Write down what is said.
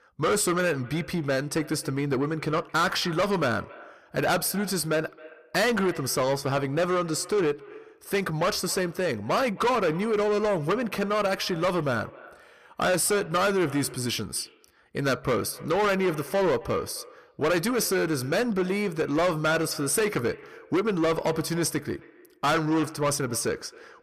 Most women and BP men take this to mean that women cannot actually love a man, and absolutist men, angry with themselves for having never understood it, think much the same thing. My god, I knew it all along. Women cannot actually love a man. I assert neither of these positions in that post, nor any of the follow up posts. What I do assert is men believe that love matters for the sake of it. Women love opportunistically. Iron rule of Tomasia number six.